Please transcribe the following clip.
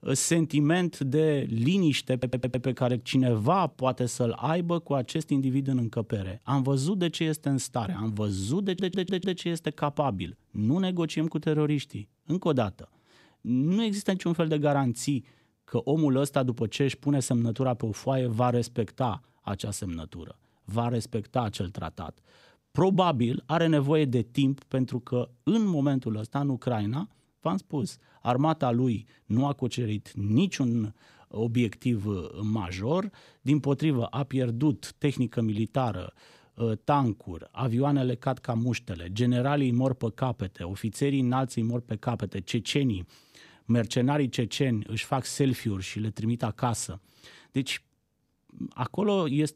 sentiment de liniște pe care cineva poate să-l aibă cu acest individ în încăpere. Am văzut de ce este în stare, am văzut de ce este capabil. Nu negociem cu teroriștii. Încă o dată. Nu există niciun fel de garanții că omul ăsta, după ce își pune semnătura pe o foaie, va respecta acea semnătură, va respecta acel tratat probabil are nevoie de timp pentru că în momentul ăsta în Ucraina, v-am spus, armata lui nu a cucerit niciun obiectiv major, din potrivă a pierdut tehnică militară, tancuri, avioanele cad ca muștele, generalii mor pe capete, ofițerii înalți mor pe capete, cecenii, mercenarii ceceni își fac selfie-uri și le trimit acasă. Deci acolo